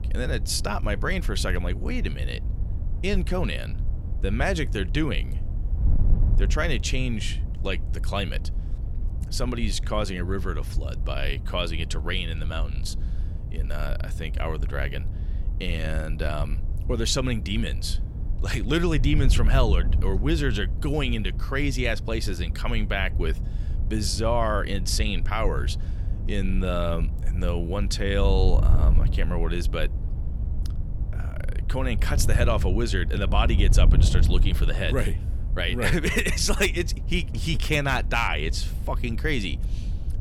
and then it stopped my brain for a second. I'm like, wait a minute, in Conan, the magic they're doing, they're trying to change like the climate. Somebody's causing a river to flood by causing it to rain in the mountains. In uh, I think Hour of the Dragon, and um, or they're summoning demons, like literally demons from hell, or, or wizards are going into crazy ass places and coming back with bizarre, insane powers. In the in the one tale, um, I can't remember what it is, but uh, Conan cuts the head off a wizard, and the body gets up and just starts looking for the head. Right, right. right. it's like it's he he cannot die. It's fucking crazy.